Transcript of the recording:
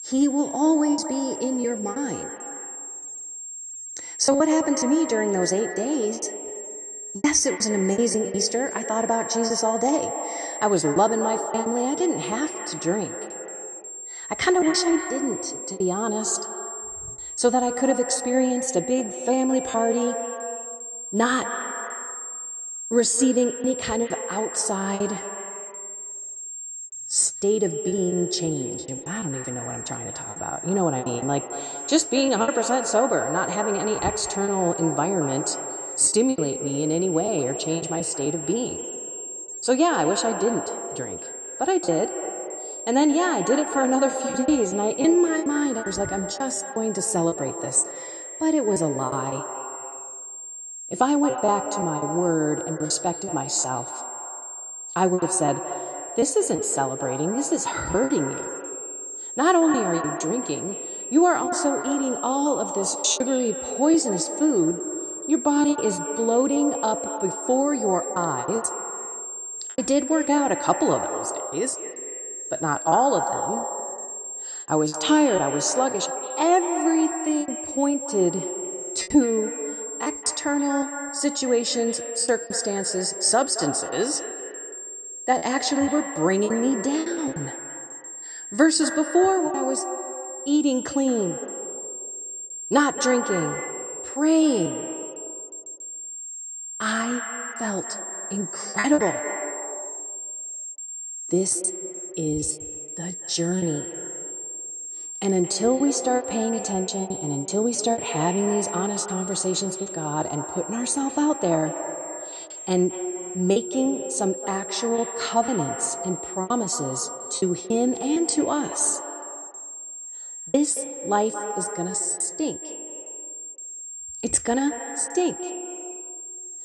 he will always be in your mind so what happened to me during those 8 days Yes, it was an amazing Easter. I thought about Jesus all day. I was loving my family. I didn't have to drink. I kind of wish I didn't, to be honest, so that I could have experienced a big family party, not receiving any kind of outside state of being change. I don't even know what I'm trying to talk about. You know what I mean? Like just being 100% sober, not having any external environment stimulate me in any way or change my state of being. So yeah, I wish I didn't drink, but I did. And then yeah, I did it for another few days and I in my mind I was like I'm just going to celebrate this. But it was a lie. If I went back to my word and respected myself, I would have said, "This isn't celebrating, this is hurting you." Not only are you drinking, you are also eating all of this sugary poisonous food. Your body is bloating up before your eyes. I did work out a couple of those days, but not all of them. I was tired. I was sluggish. Everything pointed to external situations, circumstances, substances that actually were bringing me down. Versus before when I was eating clean, not drinking, praying. I felt incredible. This is the journey. And until we start paying attention and until we start having these honest conversations with God and putting ourselves out there and making some actual covenants and promises to Him and to us, this life is going to stink. It's going to stink.